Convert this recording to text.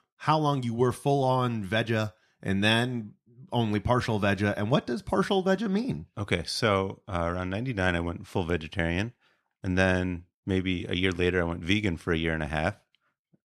how long you were full on veggie and then only partial veggie and what does partial veggie mean? Okay, so uh, around ninety nine, I went full vegetarian, and then maybe a year later, I went vegan for a year and a half,